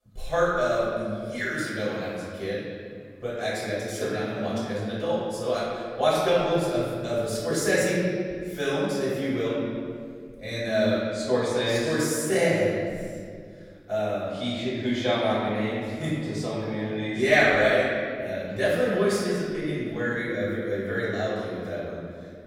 part of years ago when I was a kid, but actually got to sit sure. down and watch it as an adult. So I watched a couple of of a Scorsese films, if you will, and uh, Scorsese. Scorsese. Uh, he who shall not be named. to some communities, yeah, right. Uh, mm-hmm. Definitely voiced his opinion very, uh, very loudly with that one.